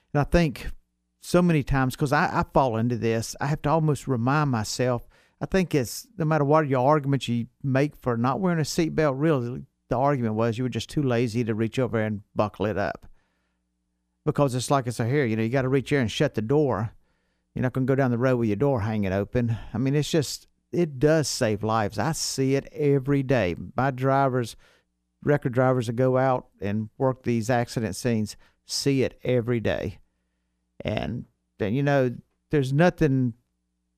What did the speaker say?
and I think so many times because I, I fall into this, I have to almost remind myself. I think it's no matter what your argument you make for not wearing a seat belt, really the argument was you were just too lazy to reach over and buckle it up. Because it's like it's a right here, you know, you got to reach here and shut the door. You're not going to go down the road with your door hanging open. I mean, it's just. It does save lives. I see it every day. My drivers, record drivers that go out and work these accident scenes, see it every day. And then, you know, there's nothing